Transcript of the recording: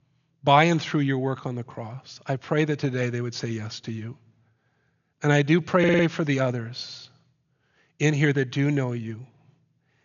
by and through your work on the cross. I pray that today they would say yes to you. And I do pray for the others in here that do know you